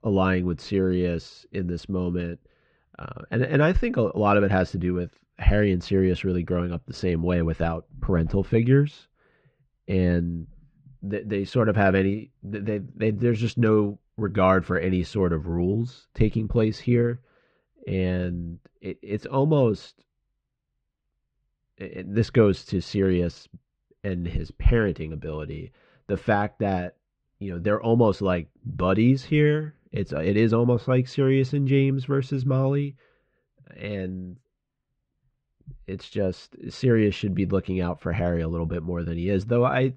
allying with Sirius in this moment. Uh, and, and I think a lot of it has to do with Harry and Sirius really growing up the same way without parental figures. And. They sort of have any. They, they, they There's just no regard for any sort of rules taking place here, and it, it's almost. It, this goes to Sirius, and his parenting ability. The fact that you know they're almost like buddies here. It's it is almost like Sirius and James versus Molly, and. It's just Sirius should be looking out for Harry a little bit more than he is. Though I